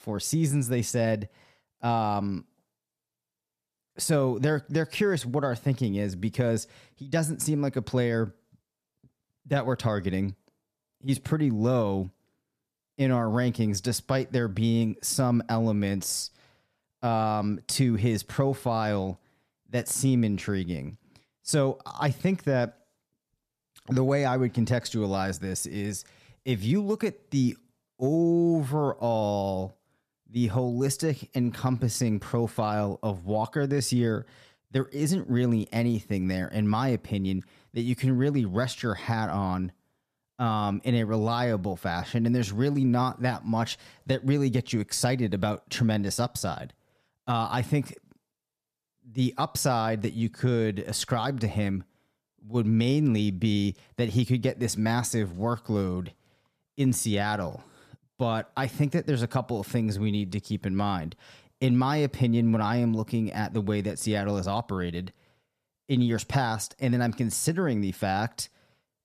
four seasons. They said, um, so they're they're curious what our thinking is because he doesn't seem like a player that we're targeting. He's pretty low. In our rankings, despite there being some elements um, to his profile that seem intriguing. So, I think that the way I would contextualize this is if you look at the overall, the holistic, encompassing profile of Walker this year, there isn't really anything there, in my opinion, that you can really rest your hat on. Um, in a reliable fashion. And there's really not that much that really gets you excited about tremendous upside. Uh, I think the upside that you could ascribe to him would mainly be that he could get this massive workload in Seattle. But I think that there's a couple of things we need to keep in mind. In my opinion, when I am looking at the way that Seattle has operated in years past, and then I'm considering the fact